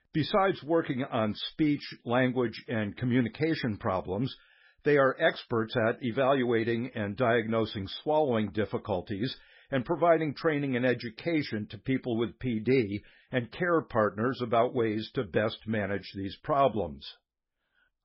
Besides working on speech, language, and communication problems, they are experts at evaluating and diagnosing swallowing difficulties and providing training and education to people with PD and care partners about ways to best manage these problems.